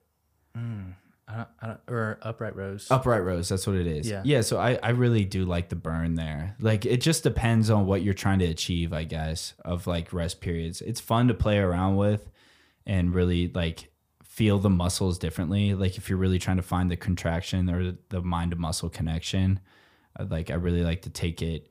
mm, I don't, I don't, or upright rows? Upright rows, that's what it is. Yeah. Yeah. So, I, I really do like the burn there. Like, it just depends on what you're trying to achieve, I guess, of like rest periods. It's fun to play around with and really like feel the muscles differently. Like, if you're really trying to find the contraction or the mind to muscle connection, like, I really like to take it.